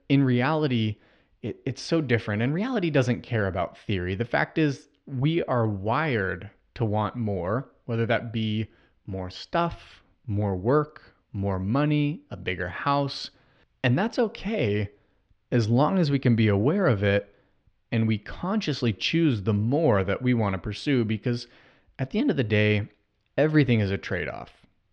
in reality, it's so different. And reality doesn't care about theory. The fact is, we are wired to want more, whether that be more stuff, more work, more money, a bigger house. And that's okay as long as we can be aware of it and we consciously choose the more that we want to pursue because. At the end of the day, everything is a trade off.